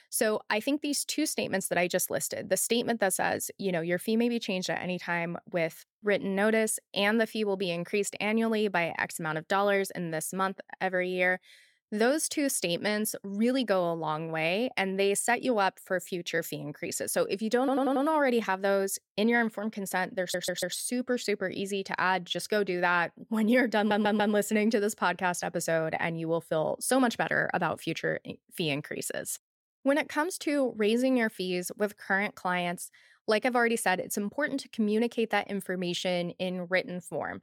So I think these two statements that I just listed the statement that says, you know, your fee may be changed at any time with written notice and the fee will be increased annually by X amount of dollars in this month every year. Those two statements really go a long way and they set you up for future fee increases. So, if you don't already have those in your informed consent, they're super, super easy to add. Just go do that when you're done listening to this podcast episode and you will feel so much better about future fee increases. When it comes to raising your fees with current clients, like I've already said, it's important to communicate that information in written form.